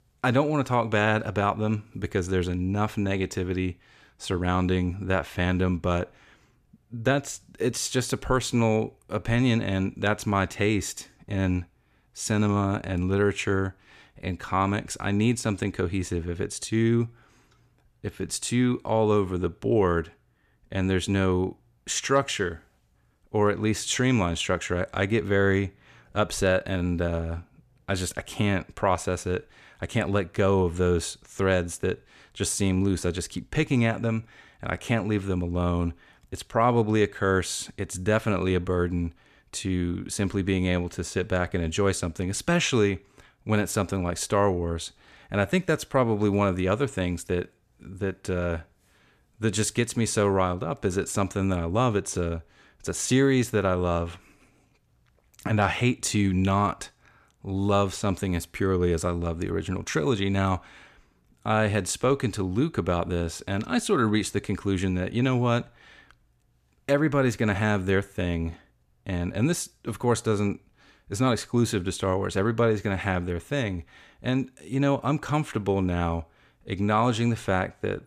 I don't want to talk bad about them because there's enough negativity surrounding that fandom but that's it's just a personal opinion and that's my taste in cinema and literature and comics I need something cohesive if it's too if it's too all over the board and there's no structure or at least streamlined structure I, I get very upset and uh I just I can't process it. I can't let go of those threads that just seem loose. I just keep picking at them and I can't leave them alone. It's probably a curse. It's definitely a burden to simply being able to sit back and enjoy something, especially when it's something like Star Wars. And I think that's probably one of the other things that that uh, that just gets me so riled up is it's something that I love. It's a it's a series that I love. And I hate to not love something as purely as i love the original trilogy now i had spoken to luke about this and i sort of reached the conclusion that you know what everybody's going to have their thing and and this of course doesn't it's not exclusive to star wars everybody's going to have their thing and you know i'm comfortable now acknowledging the fact that